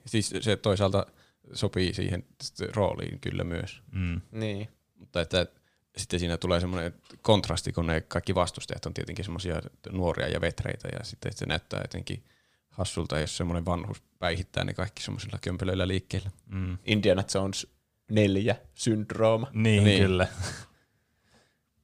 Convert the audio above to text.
siis se toisaalta sopii siihen rooliin kyllä myös. Mm. Niin. Mutta että, sitten siinä tulee semmoinen kontrasti, kun ne kaikki vastustajat on tietenkin semmoisia nuoria ja vetreitä, ja sitten se näyttää jotenkin hassulta, jos semmoinen vanhus päihittää ne kaikki semmoisilla kömpelöillä liikkeellä. indianat mm. Indiana Jones 4 syndrooma. Niin, niin. kyllä.